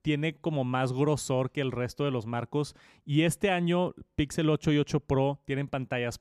tiene como más grosor que el resto de los marcos. Y este año Pixel 8 y 8 Pro tienen pantallas